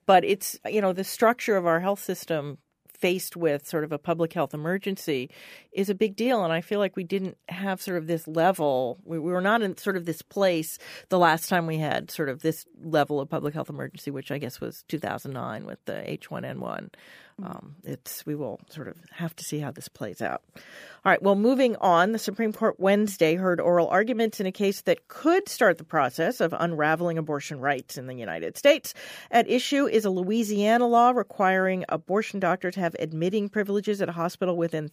but it's you know the structure of our health system Faced with sort of a public health emergency is a big deal. And I feel like we didn't have sort of this level. We were not in sort of this place the last time we had sort of this level of public health emergency, which I guess was 2009 with the H1N1. Um, it's we will sort of have to see how this plays out. All right. Well, moving on, the Supreme Court Wednesday heard oral arguments in a case that could start the process of unraveling abortion rights in the United States. At issue is a Louisiana law requiring abortion doctors have admitting privileges at a hospital within